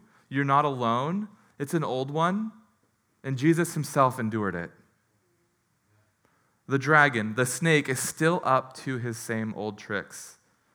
you're not alone. It's an old one, and Jesus himself endured it. The dragon, the snake, is still up to his same old tricks.